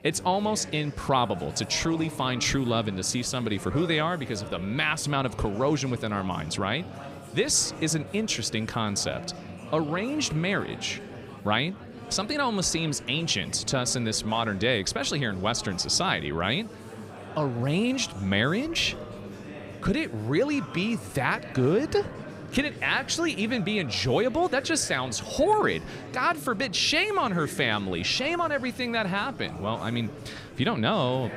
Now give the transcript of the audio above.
It's almost improbable to truly find true love and to see somebody for who they are because of the mass amount of corrosion within our minds, right? This is an interesting concept. Arranged marriage, right? Something that almost seems ancient to us in this modern day, especially here in Western society, right? Arranged marriage? Could it really be that good? Can it actually even be enjoyable? That just sounds horrid. God forbid, shame on her family. Shame on everything that happened. Well, I mean, if you don't know,